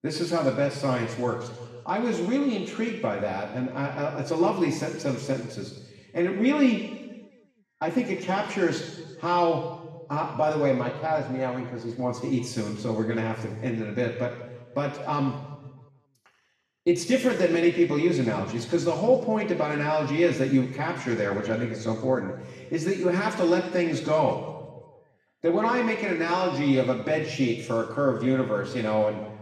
This is how the best science works i was really intrigued by that and I, I, it's a lovely set, set of sentences and it really i think it captures how uh, by the way my cat is meowing because he wants to eat soon so we're going to have to end in a bit but but um it's different than many people use analogies because the whole point about analogy is that you capture there which i think is so important is that you have to let things go that when i make an analogy of a bed sheet for a curved universe you know and